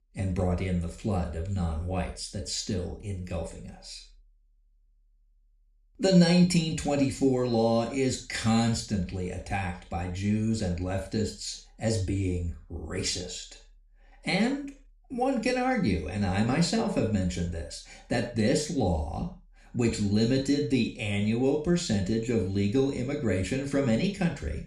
and brought in the flood of non-whites that's still engulfing us. The 1924 law is constantly attacked by Jews and leftists as being racist. And one can argue, and I myself have mentioned this, that this law, which limited the annual percentage of legal immigration from any country